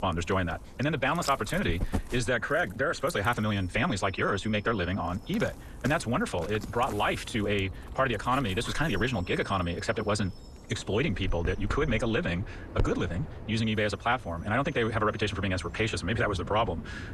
fun. There's joy in that. And then the boundless opportunity is that, Craig, there are supposedly half a million families like yours who make their living on eBay. And that's wonderful. It brought life to a part of the economy. This was kind of the original gig economy, except it wasn't. Exploiting people that you could make a living, a good living, using eBay as a platform. And I don't think they have a reputation for being as rapacious. And maybe that was the problem